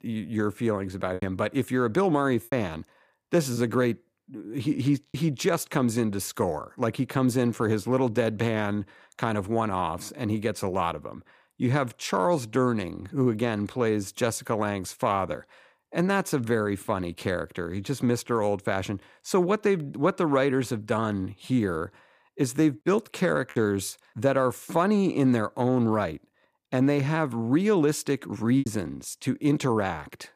your feelings about him but if you're a Bill Murray fan, this is a great. He, he he just comes in to score like he comes in for his little deadpan kind of one-offs and he gets a lot of them you have charles Derning, who again plays jessica lang's father and that's a very funny character He just mr old-fashioned so what they what the writers have done here is they've built characters that are funny in their own right and they have realistic reasons to interact